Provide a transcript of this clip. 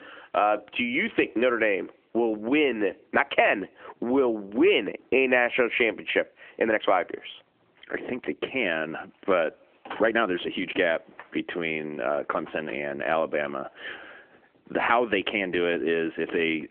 uh, do you think Notre Dame will win not can will win a national championship in the next five years I think they can but right now there's a huge gap between uh, Clemson and Alabama the how they can do it is if they